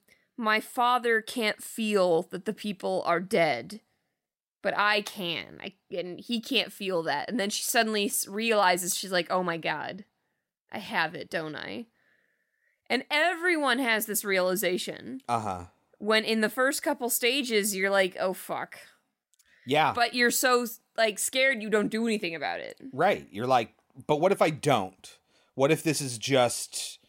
"My father can't feel that the people are dead, but I can. I and he can't feel that." And then she suddenly realizes, "She's like, oh my god, I have it, don't I?" And everyone has this realization. Uh huh. When in the first couple stages, you're like, "Oh fuck," yeah, but you're so. Like, scared you don't do anything about it. Right. You're like, but what if I don't? What if this is just